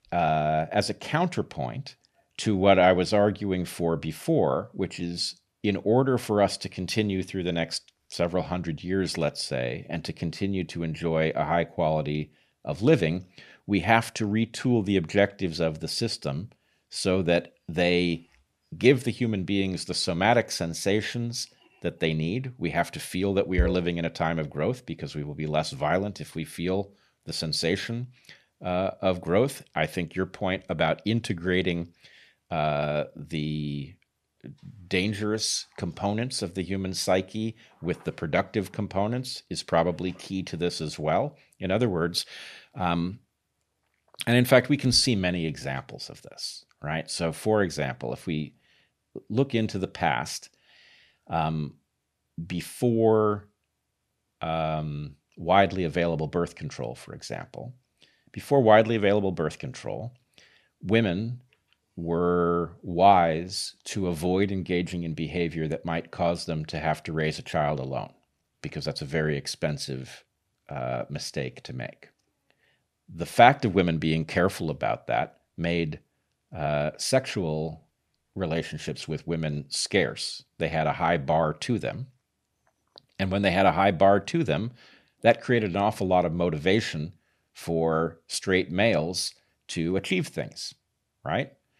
uh, as a counterpoint to what I was arguing for before, which is in order for us to continue through the next several hundred years, let's say, and to continue to enjoy a high quality of living, we have to retool the objectives of the system so that they give the human beings the somatic sensations that they need. We have to feel that we are living in a time of growth because we will be less violent if we feel the sensation. Uh, of growth. I think your point about integrating uh, the dangerous components of the human psyche with the productive components is probably key to this as well. In other words, um, and in fact, we can see many examples of this, right? So, for example, if we look into the past um, before um, widely available birth control, for example, before widely available birth control, women were wise to avoid engaging in behavior that might cause them to have to raise a child alone, because that's a very expensive uh, mistake to make. The fact of women being careful about that made uh, sexual relationships with women scarce. They had a high bar to them. And when they had a high bar to them, that created an awful lot of motivation. For straight males to achieve things, right?